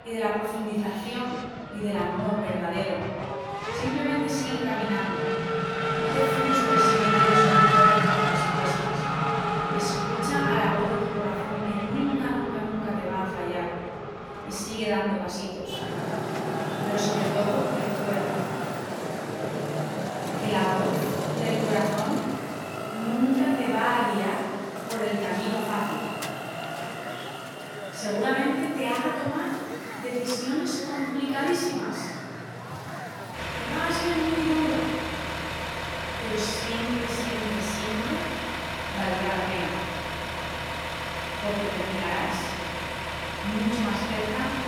y de la profundización y del amor verdadero? Simplemente sigue caminando. No te frustres si no tienes hoy todas las respuestas. Escucha a la voz de tu corazón que nunca, nunca, nunca te va a fallar y sigue dando pasitos. Pero sobre todo, recuerda que la voz del corazón nunca te va a guiar por el camino fácil. Seguramente te haga tomar decisiones complicadísimas y va a ser muy duro, pero siempre, siempre, siempre valdrá la pena, porque terminarás mucho más cerca